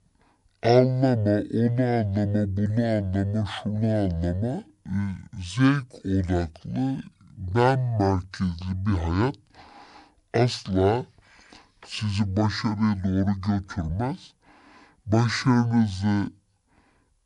...anlama, onu anlama, bunu anlama, şunu anlama... E, ...zevk odaklı, ben merkezli bir hayat... ...asla sizi başarıya doğru götürmez... ...başarınızı